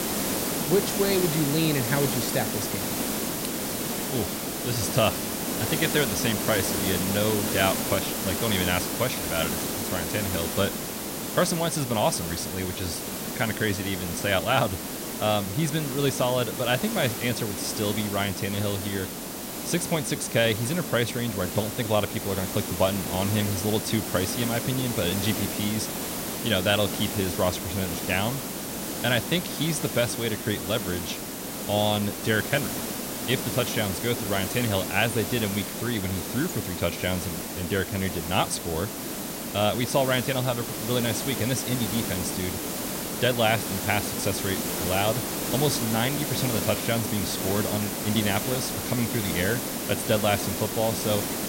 which way would you lean, and how would you stack this game? Oh, this is tough. I think if they're at the same price, it'd be a no doubt question. Like, don't even ask a question about it. It's, it's Ryan Tannehill. But Carson Wentz has been awesome recently, which is kind of crazy to even say out loud. Um, he's been really solid. But I think my answer would still be Ryan Tannehill here. 6.6K. He's in a price range where I don't think a lot of people are going to click the button on him. He's a little too pricey, in my opinion. But in GPPs, you know, that'll keep his roster percentage down. And I think he's the best way to create leverage on Derrick Henry. If the touchdowns go through Ryan Tannehill as they did in Week Three, when he threw for three touchdowns and, and Derrick Henry did not score, uh, we saw Ryan Tannehill have a really nice week. And this Indy defense, dude, dead last and pass success rate allowed. Almost ninety percent of the touchdowns being scored on Indianapolis are coming through the air. That's dead last in football. So